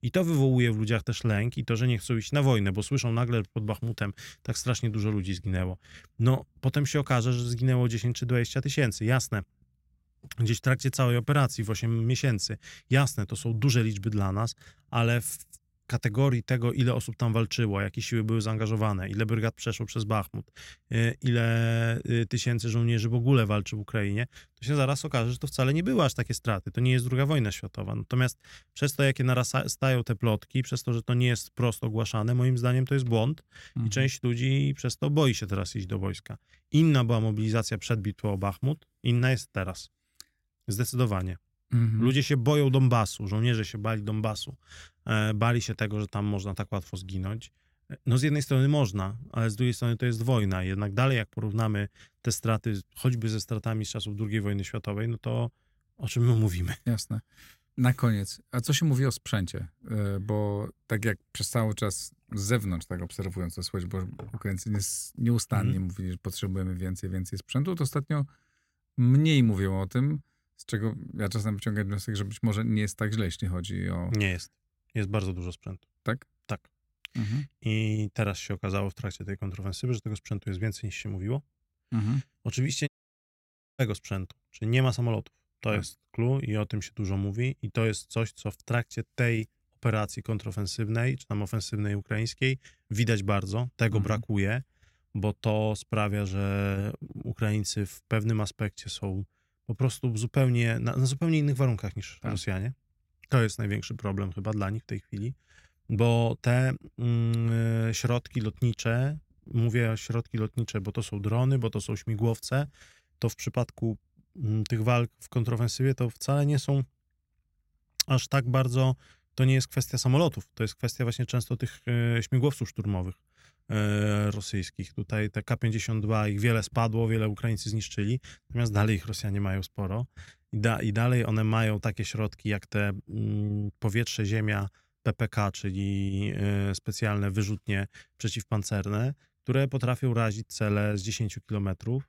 I to wywołuje w ludziach też lęk i to, że nie chcą iść na wojnę, bo słyszą nagle, pod Bachmutem tak strasznie dużo ludzi zginęło. No potem się okaże, że zginęło 10 czy 20 tysięcy. Jasne, gdzieś w trakcie całej operacji, w 8 miesięcy. Jasne, to są duże liczby dla nas, ale w Kategorii tego, ile osób tam walczyło, jakie siły były zaangażowane, ile brygad przeszło przez Bachmut, ile tysięcy żołnierzy w ogóle walczy w Ukrainie, to się zaraz okaże, że to wcale nie były aż takie straty. To nie jest druga wojna światowa. Natomiast przez to, jakie narastają te plotki, przez to, że to nie jest prosto ogłaszane, moim zdaniem to jest błąd mhm. i część ludzi przez to boi się teraz iść do wojska. Inna była mobilizacja przed bitwą o Bachmut, inna jest teraz. Zdecydowanie. Mm-hmm. Ludzie się boją Donbasu, żołnierze się bali Donbasu. E, bali się tego, że tam można tak łatwo zginąć. E, no z jednej strony można, ale z drugiej strony to jest wojna. Jednak dalej, jak porównamy te straty, choćby ze stratami z czasów II wojny światowej, no to o czym my mówimy. Jasne. Na koniec, a co się mówi o sprzęcie? E, bo tak jak przez cały czas z zewnątrz, tak obserwując to, słychać, bo Ukraińcy nie, nieustannie mm-hmm. mówili, że potrzebujemy więcej więcej sprzętu, to ostatnio mniej mówią o tym, z czego ja czasem wyciągam wniosek, że być może nie jest tak źle, jeśli chodzi o. Nie jest. Jest bardzo dużo sprzętu. Tak? Tak. Mhm. I teraz się okazało w trakcie tej kontrofensywy, że tego sprzętu jest więcej niż się mówiło. Mhm. Oczywiście kluczowego sprzętu, czyli nie ma samolotów. To tak. jest klucz i o tym się dużo mówi, i to jest coś, co w trakcie tej operacji kontrofensywnej, czy tam ofensywnej ukraińskiej, widać bardzo, tego mhm. brakuje, bo to sprawia, że Ukraińcy w pewnym aspekcie są po prostu zupełnie, na, na zupełnie innych warunkach niż tak. Rosjanie. To jest największy problem chyba dla nich w tej chwili, bo te mm, środki lotnicze, mówię o środki lotnicze, bo to są drony, bo to są śmigłowce, to w przypadku mm, tych walk w kontrofensywie to wcale nie są aż tak bardzo, to nie jest kwestia samolotów, to jest kwestia właśnie często tych y, śmigłowców szturmowych. Rosyjskich. Tutaj te K-52 ich wiele spadło, wiele Ukraińcy zniszczyli, natomiast dalej ich Rosjanie mają sporo. I, da, i dalej one mają takie środki jak te powietrze-ziemia, PPK, czyli specjalne wyrzutnie przeciwpancerne, które potrafią razić cele z 10 kilometrów,